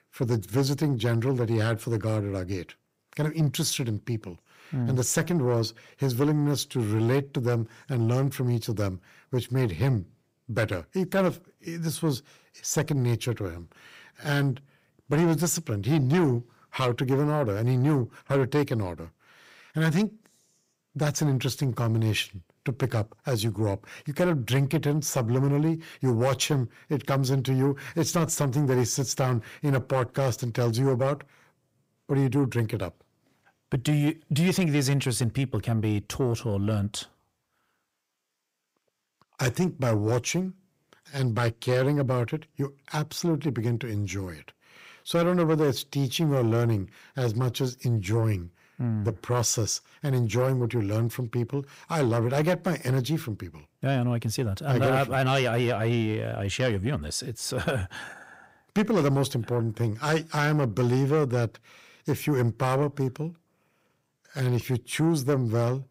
for the visiting general that he had for the guard at our gate kind of interested in people mm. and the second was his willingness to relate to them and learn from each of them which made him better he kind of this was second nature to him and, but he was disciplined. He knew how to give an order, and he knew how to take an order. And I think that's an interesting combination to pick up as you grow up. You kind of drink it in subliminally. You watch him; it comes into you. It's not something that he sits down in a podcast and tells you about. But you do drink it up. But do you do you think these interests in people can be taught or learnt? I think by watching. And by caring about it, you absolutely begin to enjoy it. So, I don't know whether it's teaching or learning as much as enjoying mm. the process and enjoying what you learn from people. I love it. I get my energy from people. Yeah, I yeah, know, I can see that. And I, get uh, it and I, I, I, I share your view on this. It's, uh... People are the most important thing. I, I am a believer that if you empower people and if you choose them well